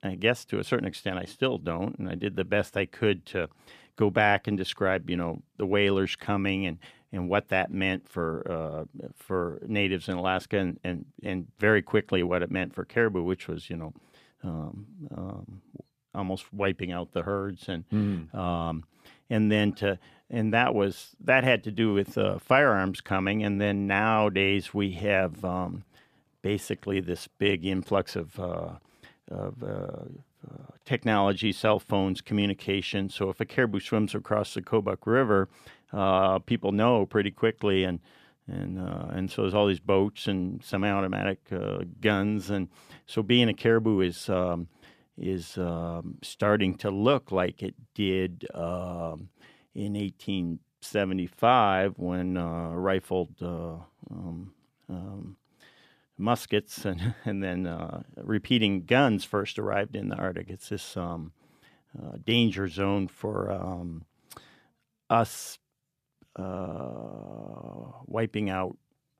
I guess to a certain extent I still don't and I did the best I could to go back and describe you know the whalers coming and, and what that meant for uh, for natives in Alaska and, and and very quickly what it meant for caribou which was you know um, um, almost wiping out the herds and mm. um, and then to and that was that had to do with uh, firearms coming, and then nowadays we have um, basically this big influx of, uh, of uh, uh, technology, cell phones, communication. So if a caribou swims across the Kobuk River, uh, people know pretty quickly, and and uh, and so there's all these boats and semi-automatic uh, guns, and so being a caribou is um, is um, starting to look like it did. Um, in 1875, when uh, rifled uh, um, um, muskets and, and then uh, repeating guns first arrived in the Arctic, it's this um, uh, danger zone for um, us uh, wiping out